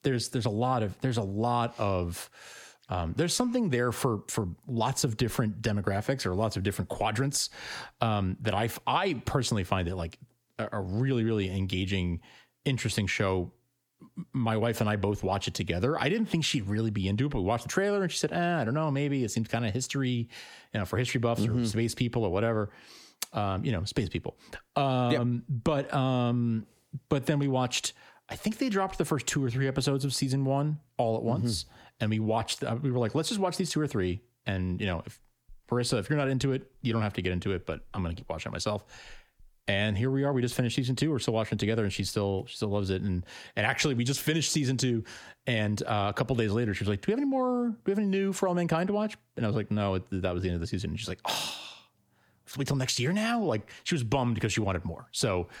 there's there's a lot of there's a lot of, um, there's something there for for lots of different demographics or lots of different quadrants, um, that I I personally find that like a really really engaging interesting show my wife and i both watch it together i didn't think she'd really be into it but we watched the trailer and she said ah eh, i don't know maybe it seems kind of history you know for history buffs mm-hmm. or space people or whatever um you know space people um yep. but um but then we watched i think they dropped the first two or three episodes of season 1 all at mm-hmm. once and we watched we were like let's just watch these two or three and you know if forissa if you're not into it you don't have to get into it but i'm going to keep watching it myself and here we are. We just finished season two. We're still watching it together, and she still she still loves it. And and actually, we just finished season two. And uh, a couple days later, she was like, Do we have any more? Do we have any new for All Mankind to watch? And I was like, No, it, that was the end of the season. And she's like, Oh, wait till next year now? Like, she was bummed because she wanted more. So